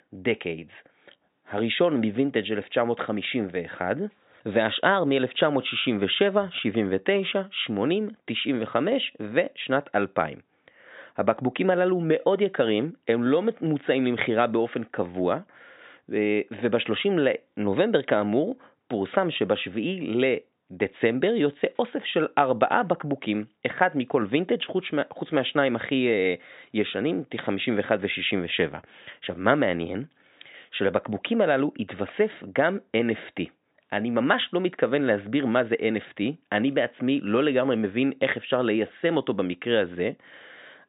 Decades. הראשון מווינטג' 1951, והשאר מ-1967, 79, 80, 95, ושנת 2000. הבקבוקים הללו מאוד יקרים, הם לא מוצאים למכירה באופן קבוע, וב-30 לנובמבר כאמור, פורסם שב-7 לדצמבר יוצא אוסף של ארבעה בקבוקים, אחד מכל וינטג' חוץ, חוץ מהשניים הכי ישנים, 51 ו-67. עכשיו, מה מעניין? של הבקבוקים הללו יתווסף גם NFT. אני ממש לא מתכוון להסביר מה זה NFT, אני בעצמי לא לגמרי מבין איך אפשר ליישם אותו במקרה הזה.